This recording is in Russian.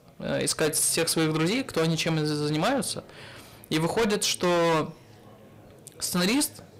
искать всех своих друзей, кто они чем занимаются. И выходит, что сценарист